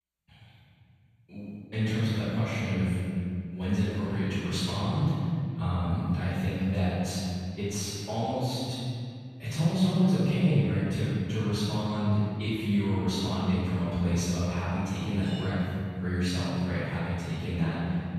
in terms of that question of when is it appropriate to respond um, i think that it's almost it's almost always okay right to to respond if you're responding from a place of having taken that breath for yourself right having taken that